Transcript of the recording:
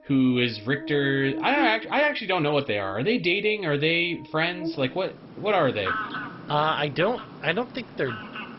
who is Richter. I actually, I actually don't know what they are. Are they dating? Are they friends? Like what? What are they? Uh, I don't. I don't think they're.